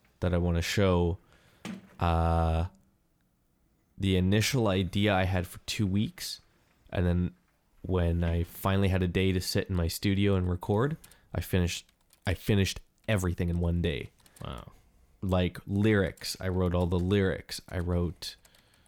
that I want to show, uh, the initial idea I had for two weeks, and then when I finally had a day to sit in my studio and record, I finished. I finished. Everything in one day. Wow! Like lyrics, I wrote all the lyrics. I wrote.